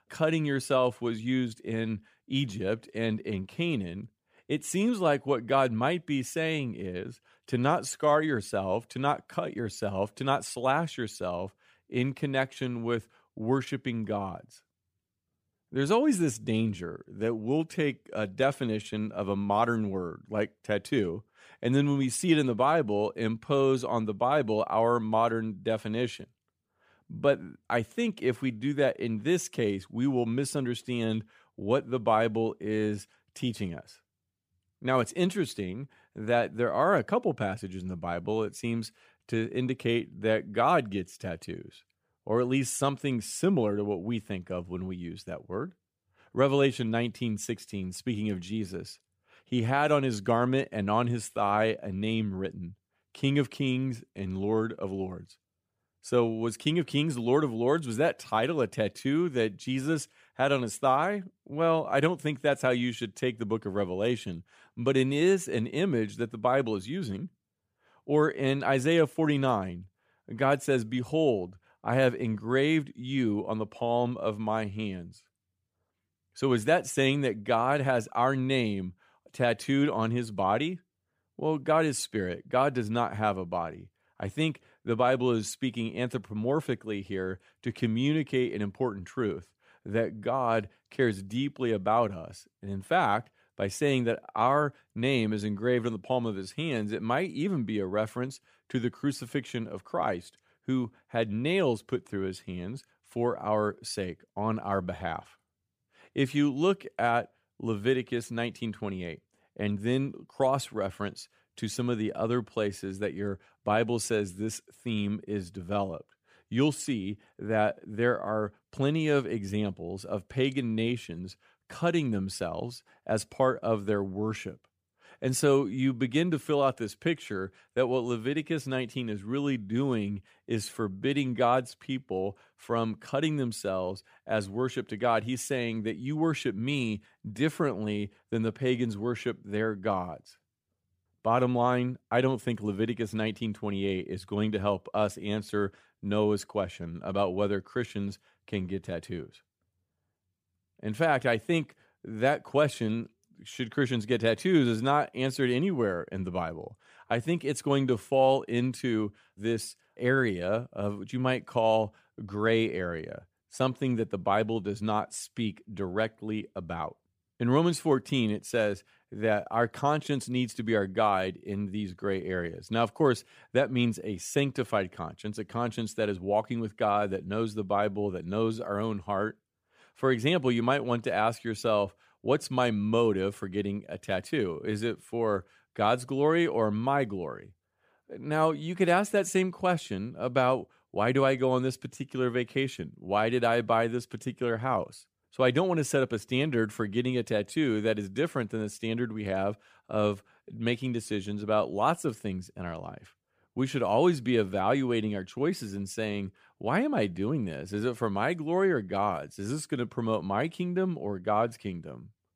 cutting yourself was used in Egypt and in Canaan, it seems like what God might be saying is to not scar yourself, to not cut yourself, to not slash yourself in connection with worshiping gods. There's always this danger that we'll take a definition of a modern word like tattoo and then when we see it in the Bible impose on the Bible our modern definition. But I think if we do that in this case we will misunderstand what the Bible is teaching us. Now it's interesting that there are a couple passages in the Bible it seems to indicate that God gets tattoos or at least something similar to what we think of when we use that word revelation nineteen sixteen speaking of jesus he had on his garment and on his thigh a name written king of kings and lord of lords so was king of kings lord of lords was that title a tattoo that jesus had on his thigh well i don't think that's how you should take the book of revelation but it is an image that the bible is using or in isaiah forty nine god says behold I have engraved you on the palm of my hands. So, is that saying that God has our name tattooed on his body? Well, God is spirit. God does not have a body. I think the Bible is speaking anthropomorphically here to communicate an important truth that God cares deeply about us. And in fact, by saying that our name is engraved on the palm of his hands, it might even be a reference to the crucifixion of Christ who had nails put through his hands for our sake on our behalf if you look at leviticus 1928 and then cross reference to some of the other places that your bible says this theme is developed you'll see that there are plenty of examples of pagan nations cutting themselves as part of their worship and so you begin to fill out this picture that what Leviticus 19 is really doing is forbidding God's people from cutting themselves as worship to God. He's saying that you worship me differently than the pagans worship their gods. Bottom line, I don't think Leviticus 19:28 is going to help us answer Noah's question about whether Christians can get tattoos. In fact, I think that question should Christians get tattoos is not answered anywhere in the Bible. I think it's going to fall into this area of what you might call gray area, something that the Bible does not speak directly about. In Romans 14, it says that our conscience needs to be our guide in these gray areas. Now, of course, that means a sanctified conscience, a conscience that is walking with God, that knows the Bible, that knows our own heart. For example, you might want to ask yourself, What's my motive for getting a tattoo? Is it for God's glory or my glory? Now, you could ask that same question about why do I go on this particular vacation? Why did I buy this particular house? So, I don't want to set up a standard for getting a tattoo that is different than the standard we have of making decisions about lots of things in our life. We should always be evaluating our choices and saying, why am I doing this? Is it for my glory or God's? Is this going to promote my kingdom or God's kingdom?